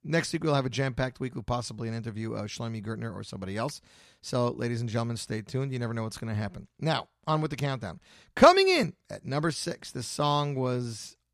Next week, we'll have a jam packed week with possibly an interview of Shlomi Gertner or somebody else. So, ladies and gentlemen, stay tuned. You never know what's going to happen. Now, on with the countdown. Coming in at number six, the song was